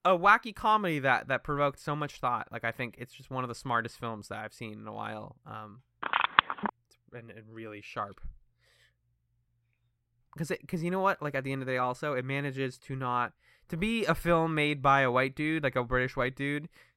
a wacky comedy that, that provoked so much thought like i think it's just one of the smartest films that i've seen in a while um and, and really sharp because you know what like at the end of the day also it manages to not to be a film made by a white dude like a british white dude